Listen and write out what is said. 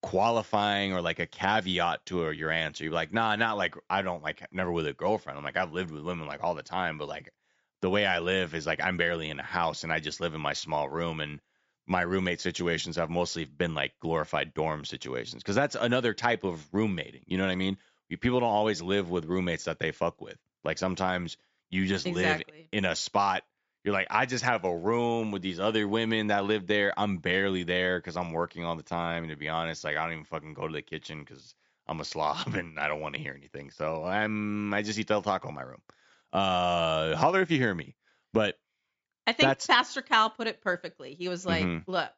qualifying or like a caveat to a, your answer you're like nah not like i don't like never with a girlfriend i'm like i've lived with women like all the time but like the way i live is like i'm barely in a house and i just live in my small room and my roommate situations have mostly been like glorified dorm situations because that's another type of roommating. you know what i mean people don't always live with roommates that they fuck with like sometimes you just exactly. live in a spot you're like i just have a room with these other women that live there i'm barely there because i'm working all the time And to be honest like i don't even fucking go to the kitchen because i'm a slob and i don't want to hear anything so i'm i just eat del taco in my room uh holler if you hear me but i think pastor cal put it perfectly he was like mm-hmm.